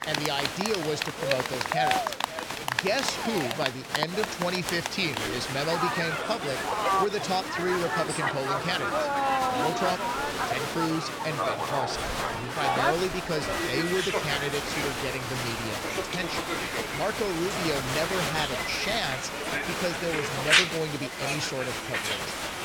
And the idea was to promote those candidates. Guess who, by the end of 2015, when this memo became public, were the top three Republican polling candidates Donald Trump, Ted Cruz, and Ben Carson, mm-hmm. primarily because they were the candidates who were getting the media attention. Marco Rubio never had a chance because there was never going to be any sort of coverage